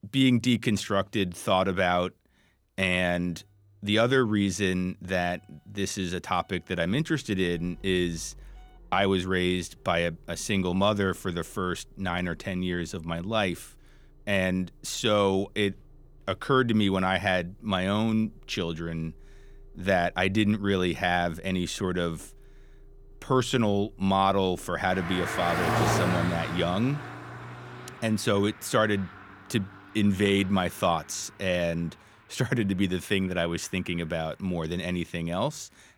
being deconstructed, thought about. And the other reason that this is a topic that I'm interested in is I was raised by a, a single mother for the first nine or 10 years of my life. And so it occurred to me when I had my own children. That I didn't really have any sort of personal model for how to be a father to someone that young. And so it started to invade my thoughts and started to be the thing that I was thinking about more than anything else.